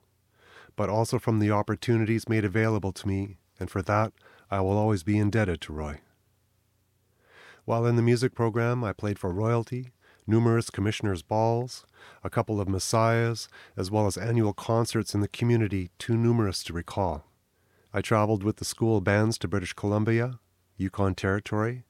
but also from the opportunities made available to me, and for that I will always be indebted to Roy. While in the music program, I played for royalty, numerous commissioners' balls, a couple of messiahs, as well as annual concerts in the community, too numerous to recall. I traveled with the school bands to British Columbia, Yukon Territory,